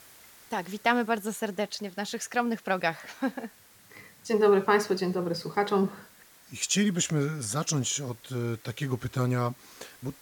Tak, witamy bardzo serdecznie w naszych skromnych progach. Dzień dobry Państwu, dzień dobry słuchaczom. I chcielibyśmy zacząć od takiego pytania, bo